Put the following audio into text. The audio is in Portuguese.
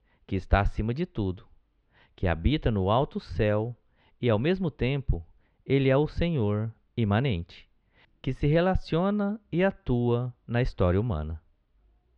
que está acima de tudo que habita no alto céu, e ao mesmo tempo, ele é o Senhor imanente, que se relaciona e atua na história humana.